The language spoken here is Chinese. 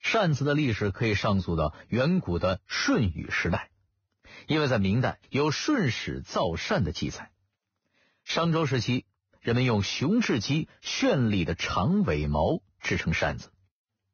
扇子的历史可以上溯到远古的舜禹时代，因为在明代有舜始造扇的记载。商周时期，人们用雄雉鸡绚丽的长尾毛制成扇子